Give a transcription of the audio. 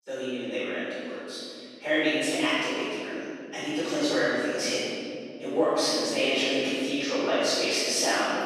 though he knew they were empty words. Harry begins to activate the room. I need the place where everything is hidden. It works. And as they enter the cathedral like space, the sound of